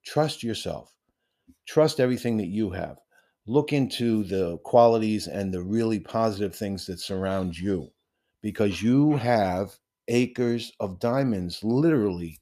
trust yourself. Trust everything that you have. Look into the qualities and the really positive things that surround you because you have acres of diamonds literally